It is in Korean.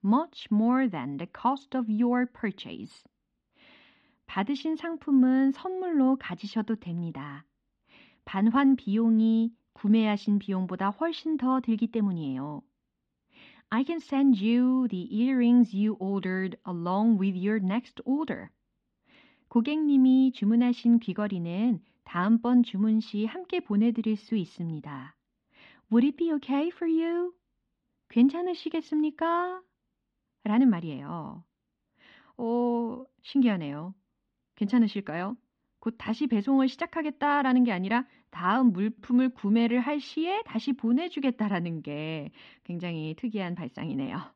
much more than the cost of your purchase. 받으신 상품은 선물로 가지셔도 됩니다. 반환 비용이 구매하신 비용보다 훨씬 더 들기 때문이에요. I can send you the earrings you ordered along with your next order. 고객님이 주문하신 귀걸이는 다음번 주문 시 함께 보내드릴 수 있습니다. Would it be okay for you? 괜찮으시겠습니까? 라는 말이에요. 오 어, 신기하네요. 괜찮으실까요? 곧 다시 배송을 시작하겠다라는 게 아니라 다음 물품을 구매를 할 시에 다시 보내주겠다라는 게 굉장히 특이한 발상이네요.